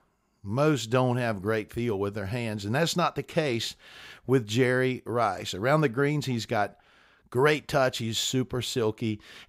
Most don't have great feel with their hands, and that's not the case with Jerry Rice. Around the greens, he's got great touch. He's super silky.